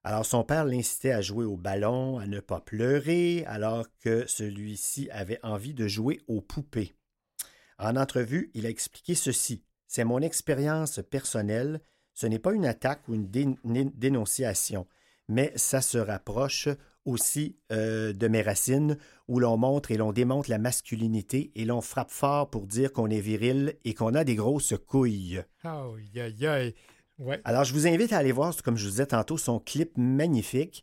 Alors son père l'incitait à jouer au ballon, à ne pas pleurer, alors que celui-ci avait envie de jouer aux poupées. En entrevue, il a expliqué ceci. C'est mon expérience personnelle, ce n'est pas une attaque ou une dé- dé- dénonciation. Mais ça se rapproche aussi euh, de mes racines, où l'on montre et l'on démontre la masculinité et l'on frappe fort pour dire qu'on est viril et qu'on a des grosses couilles. Oh, yeah, yeah. Ouais. Alors je vous invite à aller voir, comme je vous disais tantôt, son clip magnifique.